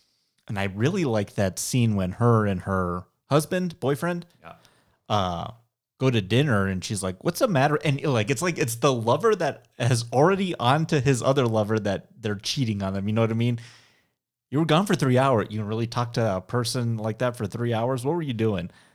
And I really like that scene when her and her husband, boyfriend, yeah. uh, go to dinner and she's like, What's the matter? And like, it's like, it's the lover that has already on to his other lover that they're cheating on them. You know what I mean? You were gone for three hours. You don't really talk to a person like that for three hours. What were you doing?